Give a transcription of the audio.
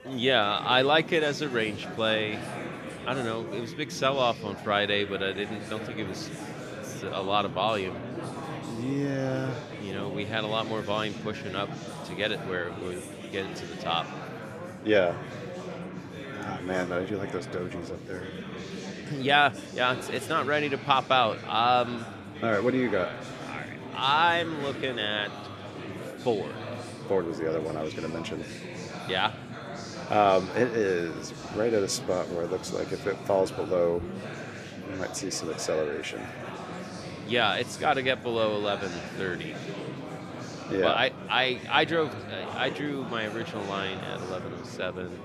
Yeah, I like it as a range play. I don't know; it was a big sell off on Friday, but I didn't don't think it was a lot of volume. Yeah, you know, we had a lot more volume pushing up to get it where we get it to the top. Yeah. Oh, man, but I do like those dojis up there. Yeah, yeah, it's it's not ready to pop out. Um. All right, what do you got? i'm looking at ford ford was the other one i was going to mention yeah um it is right at a spot where it looks like if it falls below we might see some acceleration yeah it's got to get below 1130 yeah but i i i drove I, I drew my original line at 1107